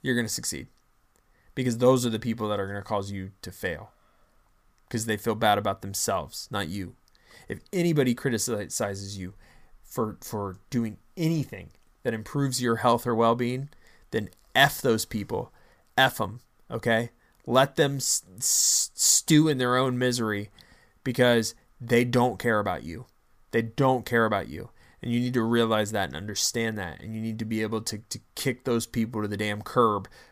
you're going to succeed. Because those are the people that are going to cause you to fail. Because they feel bad about themselves, not you. If anybody criticizes you for for doing anything that improves your health or well-being, then F those people. F them, okay? Let them s- s- stew in their own misery because they don't care about you. They don't care about you, and you need to realize that and understand that, and you need to be able to to kick those people to the damn curb